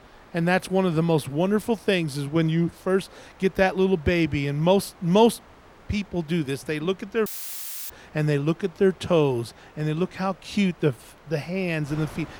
and that's one of the most wonderful things is when you first get that little baby. And most, most people do this. They look at their and they look at their toes and they look how cute the, the hands and the feet